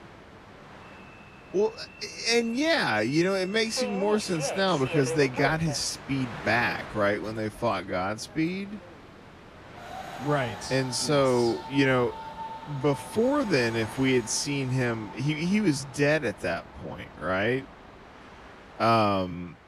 well and yeah you know it makes even more sense now because they got his speed back right when they fought godspeed right and so yes. you know before then if we had seen him he, he was dead at that point right um